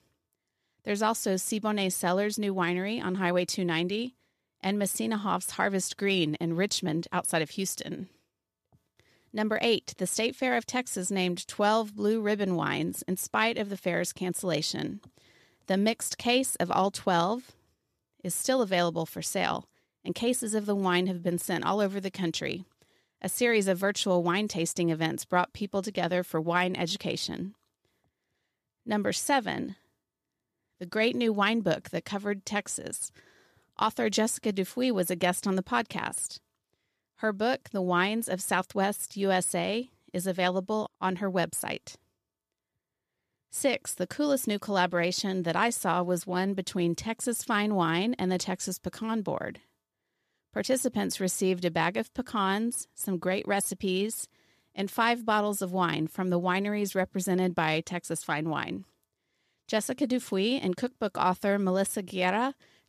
There's also Siboney Cellars' new winery on Highway 290, and Messina Hoff's Harvest Green in Richmond, outside of Houston. Number eight, the State Fair of Texas named 12 blue ribbon wines in spite of the fair's cancellation. The mixed case of all 12 is still available for sale and cases of the wine have been sent all over the country a series of virtual wine tasting events brought people together for wine education number seven the great new wine book that covered texas author jessica dufuis was a guest on the podcast her book the wines of southwest usa is available on her website. Six, the coolest new collaboration that I saw was one between Texas Fine Wine and the Texas Pecan Board. Participants received a bag of pecans, some great recipes, and five bottles of wine from the wineries represented by Texas Fine Wine. Jessica Dufuis and cookbook author Melissa Guerra